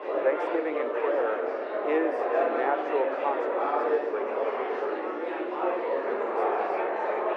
Thanksgiving in prayer. Is the natural consequence of a grateful heart. It just is.